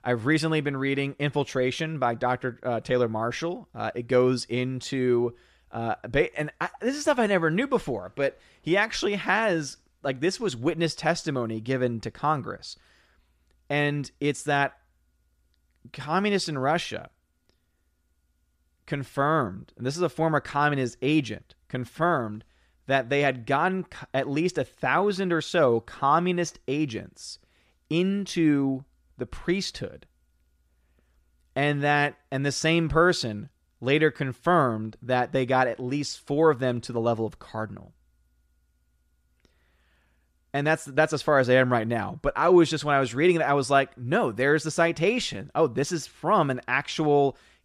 I've recently been reading Infiltration by Dr. Uh, Taylor Marshall. Uh, it goes into, uh, and I, this is stuff I never knew before, but he actually has, like, this was witness testimony given to Congress. And it's that communists in Russia confirmed, and this is a former communist agent confirmed, that they had gotten at least a thousand or so communist agents into the priesthood. And that, and the same person later confirmed that they got at least four of them to the level of cardinal. And that's that's as far as I am right now. But I was just when I was reading it, I was like, no, there's the citation. Oh, this is from an actual